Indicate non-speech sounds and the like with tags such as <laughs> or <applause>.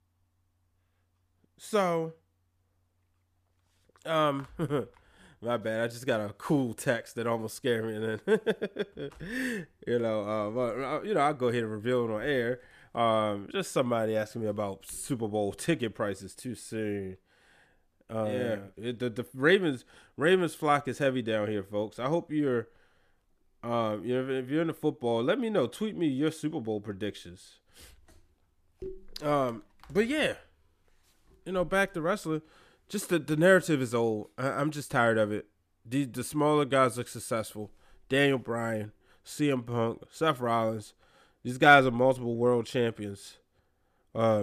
so um <laughs> My bad. I just got a cool text that almost scared me. And then, <laughs> you know, um, I, you know, I'll go ahead and reveal it on air. Um, just somebody asking me about Super Bowl ticket prices too soon. Uh, yeah. yeah. It, the the Ravens Ravens flock is heavy down here, folks. I hope you're. Um, uh, you know, if you're into football, let me know. Tweet me your Super Bowl predictions. Um, but yeah, you know, back to wrestling. Just the, the narrative is old. I'm just tired of it. The, the smaller guys look successful. Daniel Bryan, CM Punk, Seth Rollins. These guys are multiple world champions.